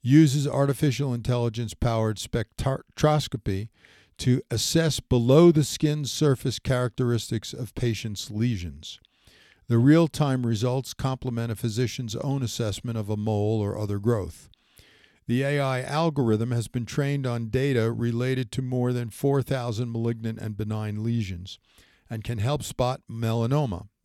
uses artificial intelligence powered spectroscopy. To assess below the skin surface characteristics of patients' lesions. The real time results complement a physician's own assessment of a mole or other growth. The AI algorithm has been trained on data related to more than 4,000 malignant and benign lesions and can help spot melanoma,